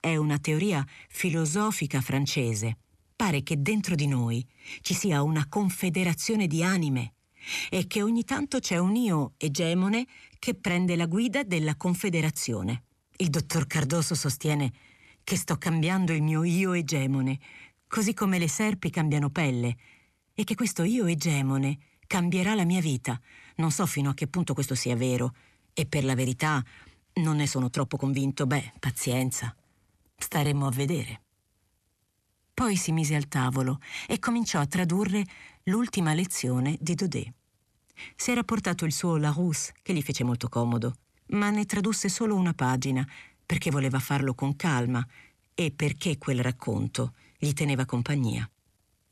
è una teoria filosofica francese. Pare che dentro di noi ci sia una confederazione di anime e che ogni tanto c'è un io egemone che prende la guida della confederazione. Il dottor Cardoso sostiene che sto cambiando il mio io egemone, così come le serpi cambiano pelle, e che questo io egemone cambierà la mia vita. Non so fino a che punto questo sia vero, e per la verità non ne sono troppo convinto. Beh, pazienza, staremo a vedere. Poi si mise al tavolo e cominciò a tradurre l'ultima lezione di Dodé. Si era portato il suo Larousse che gli fece molto comodo, ma ne tradusse solo una pagina perché voleva farlo con calma e perché quel racconto gli teneva compagnia.